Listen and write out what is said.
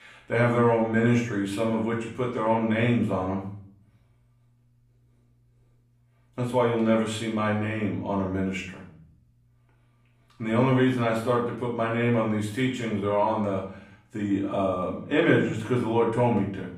They have their own ministries, some of which have put their own names on them. That's why you'll never see my name on a ministry. And the only reason I started to put my name on these teachings or on the, the uh, image is because the Lord told me to.